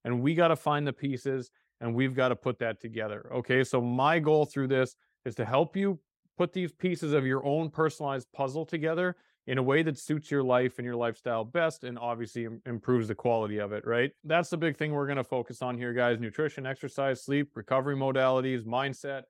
and we got to find the pieces. And we've got to put that together. Okay. So, my goal through this is to help you put these pieces of your own personalized puzzle together in a way that suits your life and your lifestyle best and obviously improves the quality of it. Right. That's the big thing we're going to focus on here, guys nutrition, exercise, sleep, recovery modalities, mindset,